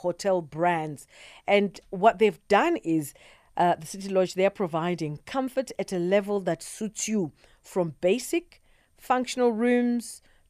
hotel brands. And what they've done is uh, the City Lodge, they're providing comfort at a level that suits you from basic, functional rooms.